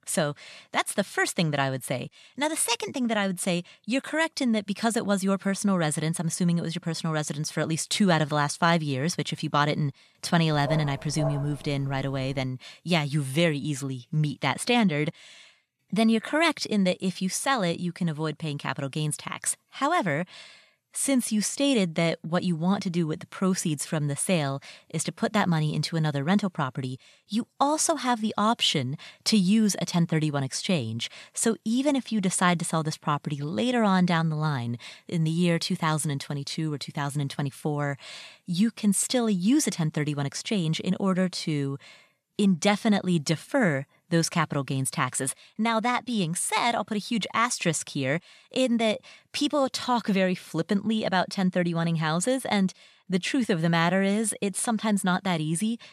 So that's the first thing that I would say. Now, the second thing that I would say, you're correct in that because it was your personal residence, I'm assuming it was your personal residence for at least two out of the last five years, which if you bought it in 2011 and I presume you moved in right away, then yeah, you very easily meet that standard. Then you're correct in that if you sell it, you can avoid paying capital gains tax. However, since you stated that what you want to do with the proceeds from the sale is to put that money into another rental property, you also have the option to use a 1031 exchange. So even if you decide to sell this property later on down the line in the year 2022 or 2024, you can still use a 1031 exchange in order to indefinitely defer those capital gains taxes. Now that being said, I'll put a huge asterisk here in that people talk very flippantly about 1031ing houses and the truth of the matter is it's sometimes not that easy.